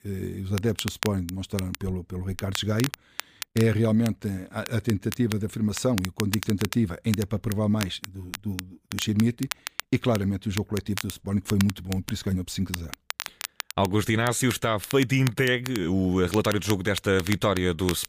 os adeptos do Sporting, demonstraram pelo, pelo Ricardo Esgaio é realmente a tentativa de afirmação, e quando digo tentativa, ainda é para provar mais do Schirmiti, e claramente o jogo coletivo do Sporting foi muito bom, por isso ganhou por 5 a 0. Augusto Inácio está feito em tag, o relatório de jogo desta vitória do